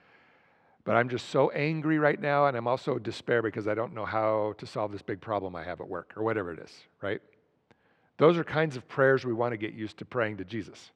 but i'm just so angry right now and i'm also in despair because i don't know how to solve this big problem i have at work or whatever it is right those are kinds of prayers we want to get used to praying to jesus